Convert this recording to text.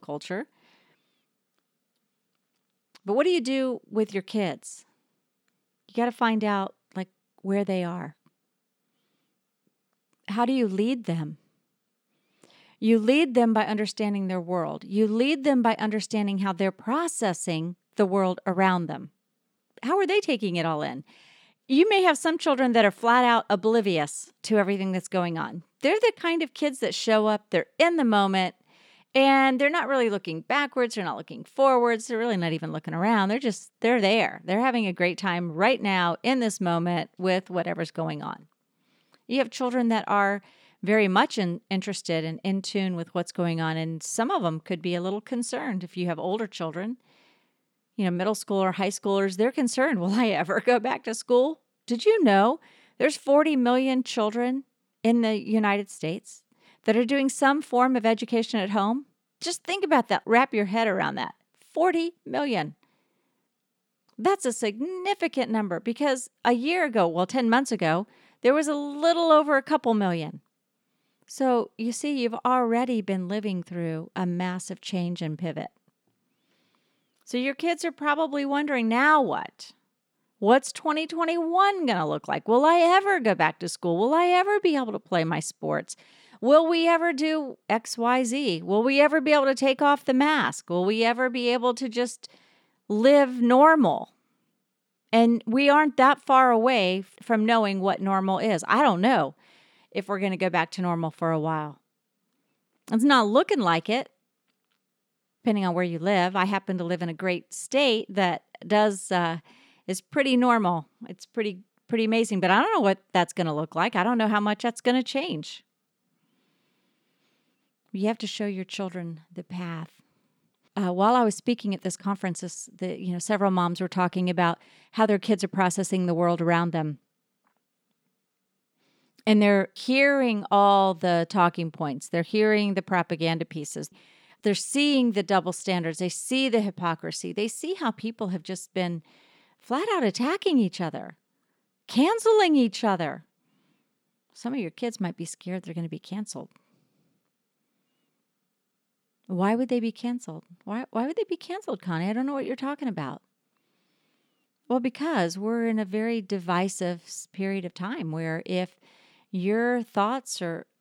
culture. But what do you do with your kids? you got to find out like where they are how do you lead them you lead them by understanding their world you lead them by understanding how they're processing the world around them how are they taking it all in you may have some children that are flat out oblivious to everything that's going on they're the kind of kids that show up they're in the moment and they're not really looking backwards. They're not looking forwards. They're really not even looking around. They're just—they're there. They're having a great time right now in this moment with whatever's going on. You have children that are very much in, interested and in tune with what's going on. And some of them could be a little concerned. If you have older children, you know, middle school or high schoolers, they're concerned. Will I ever go back to school? Did you know there's 40 million children in the United States? That are doing some form of education at home? Just think about that. Wrap your head around that. 40 million. That's a significant number because a year ago, well, 10 months ago, there was a little over a couple million. So you see, you've already been living through a massive change and pivot. So your kids are probably wondering now what? What's 2021 gonna look like? Will I ever go back to school? Will I ever be able to play my sports? Will we ever do X, Y, Z? Will we ever be able to take off the mask? Will we ever be able to just live normal? And we aren't that far away from knowing what normal is. I don't know if we're going to go back to normal for a while. It's not looking like it. Depending on where you live, I happen to live in a great state that does uh, is pretty normal. It's pretty pretty amazing, but I don't know what that's going to look like. I don't know how much that's going to change. You have to show your children the path. Uh, while I was speaking at this conference, this, the, you know several moms were talking about how their kids are processing the world around them. And they're hearing all the talking points. They're hearing the propaganda pieces. They're seeing the double standards. They see the hypocrisy. They see how people have just been flat out attacking each other, canceling each other. Some of your kids might be scared they're going to be canceled. Why would they be canceled? Why, why would they be canceled, Connie? I don't know what you're talking about. Well, because we're in a very divisive period of time where if your thoughts or